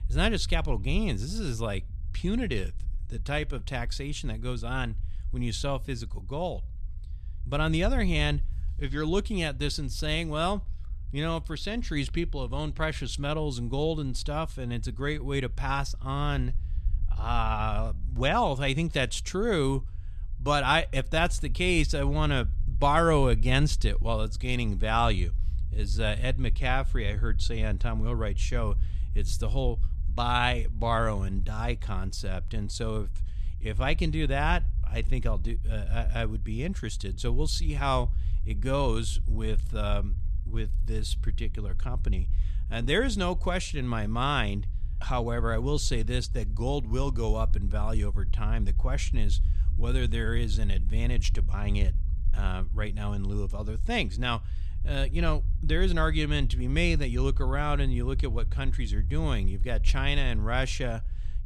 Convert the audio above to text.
it's not just capital gains. This is like punitive, the type of taxation that goes on when you sell physical gold. But on the other hand, if you're looking at this and saying, well, you know, for centuries people have owned precious metals and gold and stuff, and it's a great way to pass on uh, wealth, I think that's true. But I, if that's the case, I want to borrow against it while it's gaining value. As uh, Ed McCaffrey? I heard say on Tom Wheelwright's show, it's the whole buy, borrow, and die concept. And so if if I can do that, I think I'll do. Uh, I, I would be interested. So we'll see how it goes with um, with this particular company. And there is no question in my mind. However, I will say this: that gold will go up in value over time. The question is whether there is an advantage to buying it uh, right now in lieu of other things now uh, you know there is an argument to be made that you look around and you look at what countries are doing you've got china and russia